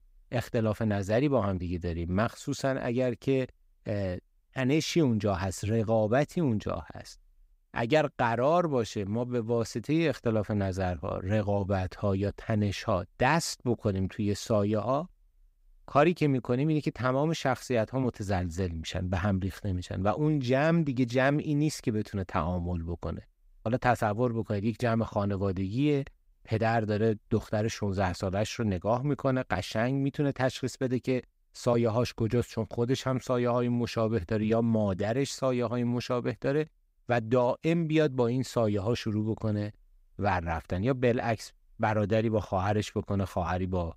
اختلاف نظری با هم دیگه داریم مخصوصا اگر که انشی اونجا هست رقابتی اونجا هست اگر قرار باشه ما به واسطه اختلاف نظرها رقابتها یا تنشها دست بکنیم توی سایه ها کاری که میکنیم اینه که تمام شخصیت ها متزلزل میشن به هم ریخته میشن و اون جمع دیگه جمعی نیست که بتونه تعامل بکنه حالا تصور بکنید یک جمع خانوادگیه پدر داره دختر 16 سالش رو نگاه میکنه قشنگ میتونه تشخیص بده که سایه هاش کجاست چون خودش هم سایه های مشابه داره یا مادرش سایه های مشابه داره و دائم بیاد با این سایه ها شروع بکنه و رفتن یا بلعکس برادری با خواهرش بکنه خواهری با